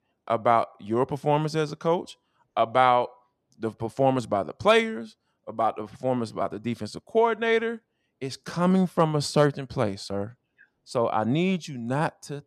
about your performance as a coach, about the performance by the players. About the performance, about the defensive coordinator, it's coming from a certain place, sir. So I need you not to